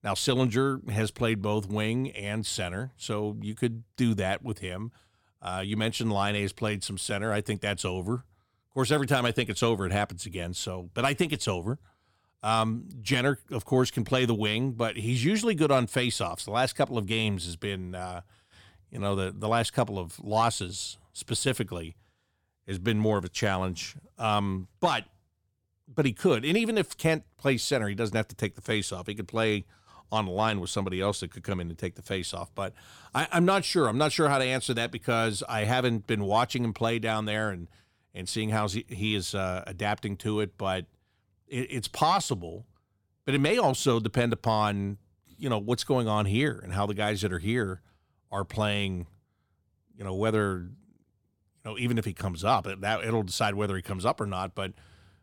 now sillinger has played both wing and center so you could do that with him uh, you mentioned line A has played some center i think that's over of course every time i think it's over it happens again so but i think it's over um, Jenner, of course, can play the wing, but he's usually good on faceoffs The last couple of games has been, uh, you know, the the last couple of losses specifically has been more of a challenge. Um, but, but he could, and even if Kent plays center, he doesn't have to take the face-off. He could play on the line with somebody else that could come in and take the face-off. But I, I'm not sure. I'm not sure how to answer that because I haven't been watching him play down there and and seeing how he is uh, adapting to it, but. It's possible, but it may also depend upon you know what's going on here and how the guys that are here are playing. You know whether you know even if he comes up, that it'll decide whether he comes up or not. But